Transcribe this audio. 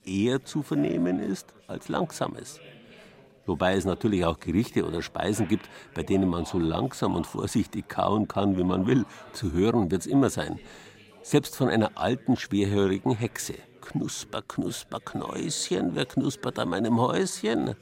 eher zu vernehmen ist als langsames. Wobei es natürlich auch Gerichte oder Speisen gibt, bei denen man so langsam und vorsichtig kauen kann, wie man will, zu hören wird es immer sein. Selbst von einer alten, schwerhörigen Hexe. Knusper, knusper, knäuschen, wer knuspert an meinem Häuschen?